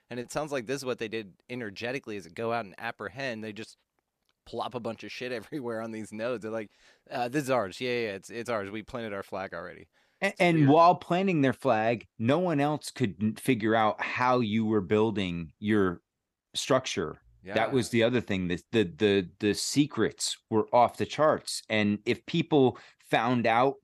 And it sounds like this is what they did energetically: is go out and apprehend. They just plop a bunch of shit everywhere on these nodes. They're like, uh, "This is ours. Yeah, yeah, it's it's ours. We planted our flag already." And, and while planting their flag, no one else could figure out how you were building your structure. Yeah. That was the other thing: the, the the the secrets were off the charts. And if people found out